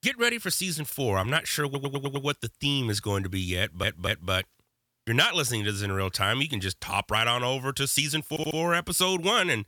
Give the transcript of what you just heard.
get ready for season four i'm not sure what the theme is going to be yet but you're not listening to this in real time, you can just hop right on over to season four, episode one, and